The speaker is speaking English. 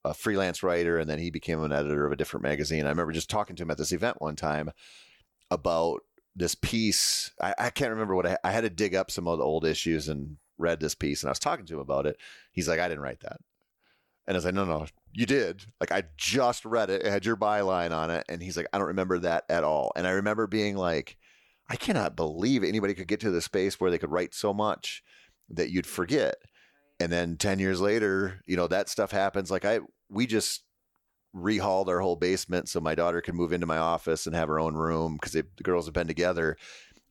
a freelance writer, and then he became an editor of a different magazine. I remember just talking to him at this event one time about this piece. I, I can't remember what I, I had to dig up some of the old issues and. Read this piece, and I was talking to him about it. He's like, "I didn't write that," and I was like, "No, no, you did." Like, I just read it; it had your byline on it. And he's like, "I don't remember that at all." And I remember being like, "I cannot believe anybody could get to the space where they could write so much that you'd forget." And then ten years later, you know, that stuff happens. Like, I we just rehauled our whole basement so my daughter can move into my office and have her own room because the girls have been together.